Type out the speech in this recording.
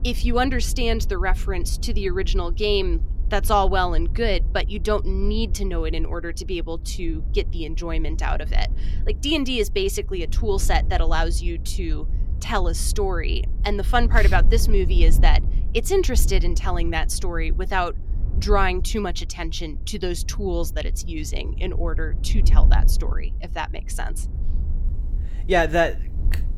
if you understand the reference to the original game that's all well and good, but you don't need to know it in order to be able to get the enjoyment out of it. Like, D&D is basically a tool set that allows you to tell a story. And the fun part about this movie is that it's interested in telling that story without drawing too much attention to those tools that it's using in order to tell that story, if that makes sense. Yeah, that